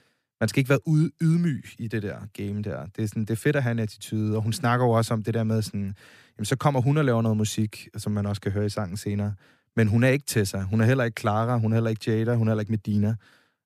man skal ikke være ude, ydmyg i det der game der. Det er, sådan, det er fedt at have en attitude, og hun snakker jo også om det der med sådan... Jamen, så kommer hun og laver noget musik, som man også kan høre i sangen senere. Men hun er ikke til sig. Hun er heller ikke Clara, hun er heller ikke Jada, hun er heller ikke Medina.